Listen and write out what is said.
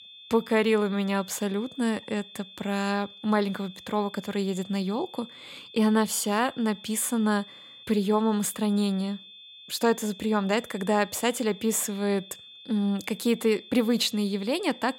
покорила меня абсолютно. Это про маленького Петрова, который едет на елку. И она вся написана приемом устранения. Что это за прием? Да, это когда писатель описывает какие-то привычные явления так,